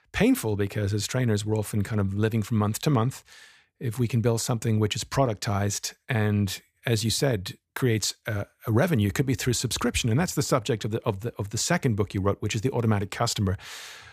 painful because as trainers we're often kind of living from month to month. If we can build something which is productized, and as you said creates uh, a revenue, it could be through subscription, and that's the subject of the of the of the second book you wrote, which is the automatic customer.